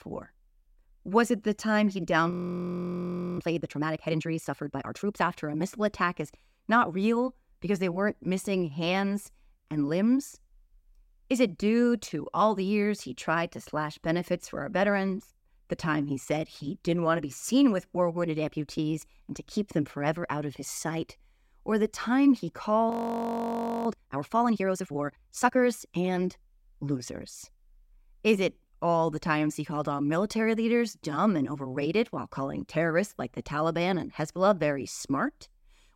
Was it the time he downplayed the traumatic head injuries suffered by our troops after a missile attack as not real because they weren't missing hands and limbs? Is it due to all the years he tried to slash benefits for our veterans? The time he said he didn't want to be seen with war wounded amputees and to keep them forever out of his sight? Or the time he called our fallen heroes of war suckers and losers? Is it all the times he called our military leaders dumb and overrated while calling terrorists like the Taliban and Hezbollah very smart?